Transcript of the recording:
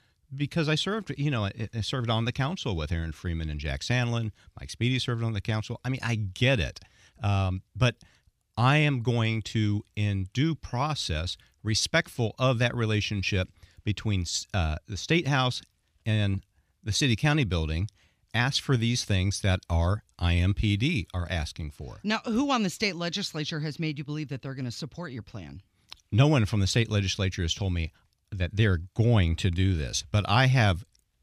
because I served, you know, I served on the council with Aaron Freeman and Jack Sandlin. Mike Speedy served on the council. I mean, I get it, um, but I am going to, in due process, respectful of that relationship between uh, the state house and the city county building, ask for these things that our IMPD are asking for. Now, who on the state legislature has made you believe that they're going to support your plan? No one from the state legislature has told me that they're going to do this but i have